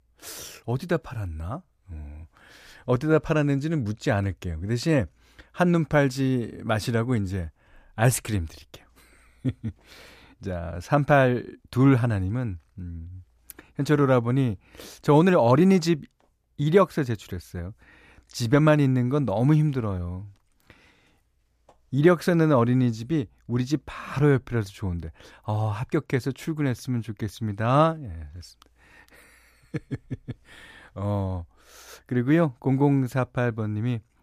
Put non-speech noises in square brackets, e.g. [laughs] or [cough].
어디다 팔았나? 어디다 팔았는지는 묻지 않을게요. 그 대신 한눈 팔지 마시라고 이제 아이스크림 드릴게요. [laughs] 자, 삼팔 둘 하나님은 음. 현철오라보니저 오늘 어린이집 이력서 제출했어요. 집에만 있는 건 너무 힘들어요. 이력서는 어린이집이 우리 집 바로 옆이라서 좋은데, 어 합격해서 출근했으면 좋겠습니다. [laughs] 어. 그리고요, 0048번님이,